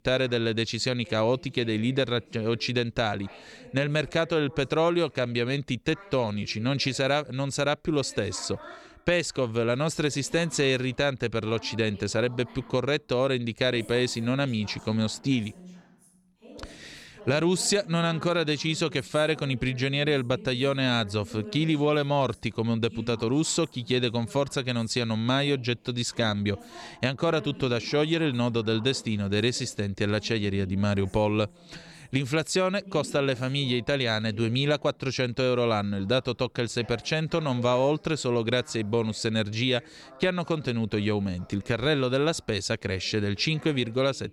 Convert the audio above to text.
delle decisioni caotiche dei leader rac- occidentali. Nel mercato del petrolio, cambiamenti tettonici. Non, ci sarà, non sarà più lo stesso. Peskov. La nostra esistenza è irritante per l'Occidente. Sarebbe più corretto ora indicare i paesi non amici come ostili. La Russia non ha ancora deciso che fare con i prigionieri del battaglione Azov, chi li vuole morti come un deputato russo, chi chiede con forza che non siano mai oggetto di scambio, è ancora tutto da sciogliere il nodo del destino dei resistenti alla ceglieria di Mariupol. L'inflazione costa alle famiglie italiane 2.400 euro l'anno. Il dato tocca il 6%, non va oltre solo grazie ai bonus energia che hanno contenuto gli aumenti. Il carrello della spesa cresce del